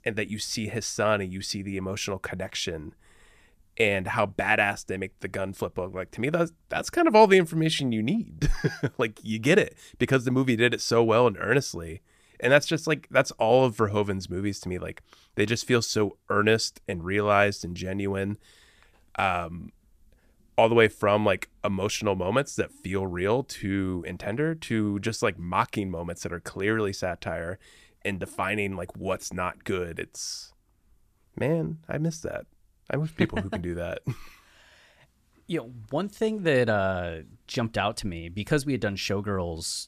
and that you see his son and you see the emotional connection and how badass they make the gun flip look like to me. That's that's kind of all the information you need. like you get it because the movie did it so well and earnestly. And that's just like that's all of Verhoeven's movies to me. Like they just feel so earnest and realized and genuine. Um, all the way from like emotional moments that feel real to and tender to just like mocking moments that are clearly satire and defining like what's not good. It's man, I miss that. I wish people who can do that. you know, one thing that uh, jumped out to me because we had done Showgirls